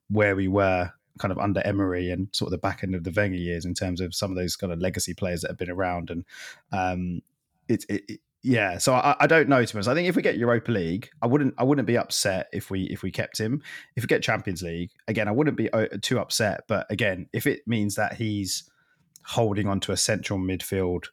where we were kind of under Emery and sort of the back end of the Wenger years in terms of some of those kind of legacy players that have been around. And um, it's, it, it, yeah, so I, I don't know. to myself. I think if we get Europa League, I wouldn't, I wouldn't be upset if we, if we kept him, if we get Champions League, again, I wouldn't be too upset. But again, if it means that he's, Holding onto a central midfield